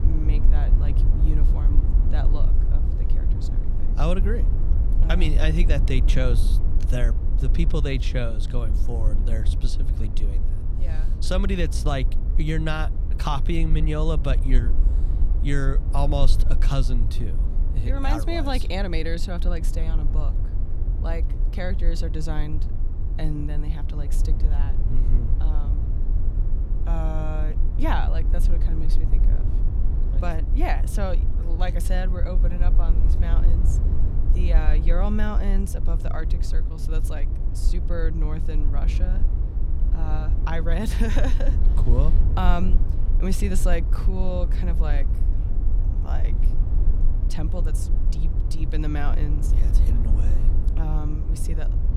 make that like uniform that look of the characters and everything. I would agree. Uh-huh. I mean, I think that they chose their. The people they chose going forward, they're specifically doing that. Yeah. Somebody that's like you're not copying Mignola, but you're you're almost a cousin too. It, it reminds art-wise. me of like animators who have to like stay on a book, like characters are designed, and then they have to like stick to that. Mm-hmm. Um. Uh. Yeah. Like that's what it kind of makes me think of. Nice. But yeah. So like I said, we're opening up on these mountains. The uh, Ural Mountains above the Arctic Circle, so that's like super north in Russia. Uh, I read. cool. Um, and we see this like cool kind of like like temple that's deep deep in the mountains. Yeah, it's hidden away. Um, we see that